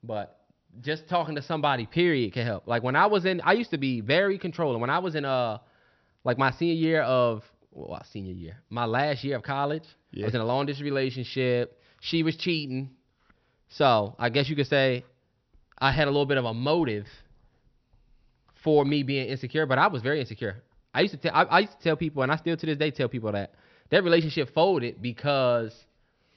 But just talking to somebody, period, can help. Like when I was in, I used to be very controlling. When I was in a, like my senior year of, well, senior year, my last year of college, yeah. I was in a long distance relationship. She was cheating. So I guess you could say, I had a little bit of a motive for me being insecure, but I was very insecure. I used to tell I, I used to tell people, and I still to this day tell people that that relationship folded because